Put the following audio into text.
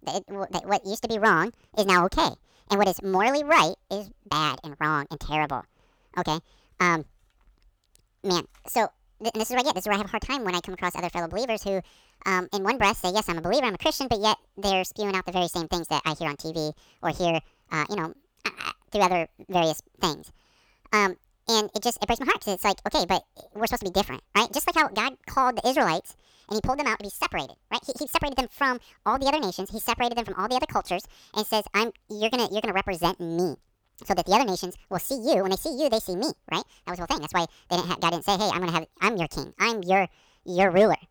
that it w- that what used to be wrong is now okay and what is morally right is bad and wrong and terrible okay um man so th- and this is where I get this is where I have a hard time when I come across other fellow believers who um in one breath say yes I'm a believer I'm a Christian but yet they're spewing out the very same things that I hear on TV or hear uh you know I, I, through other various things um and it just it breaks my heart because it's like okay but we're supposed to be different right just like how God called the Israelites and he pulled them out to be separated right he, he separated them from all the other nations he separated them from all the other cultures and says I'm you're gonna, you're gonna represent me, so that the other nations will see you. When they see you, they see me, right? That was the whole thing. That's why they didn't have God didn't say, "Hey, I'm gonna have, I'm your king, I'm your, your ruler."